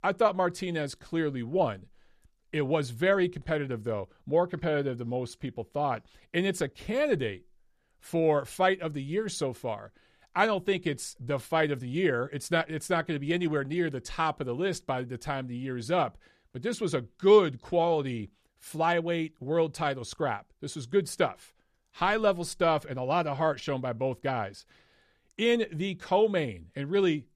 I thought Martinez clearly won. It was very competitive, though, more competitive than most people thought. And it's a candidate for fight of the year so far. I don't think it's the fight of the year. It's not, it's not going to be anywhere near the top of the list by the time the year is up. But this was a good quality flyweight world title scrap. This was good stuff. High level stuff and a lot of heart shown by both guys. In the co main, and really,